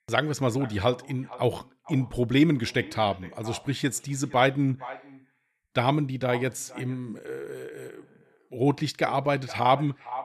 sagen wir es mal so, die halt in, auch in Problemen gesteckt haben. Also sprich jetzt diese beiden Damen, die da jetzt im äh, Rotlicht gearbeitet haben,